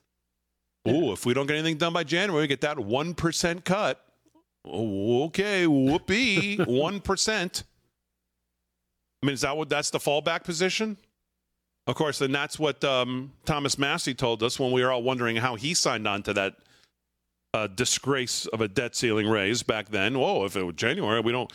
Ooh, yeah. if we don't get anything done by January, we get that one percent cut. Okay, whoopee. One percent. I mean, is that what? That's the fallback position, of course. Then that's what um, Thomas Massey told us when we were all wondering how he signed on to that uh, disgrace of a debt ceiling raise back then. Whoa! If it was January, we don't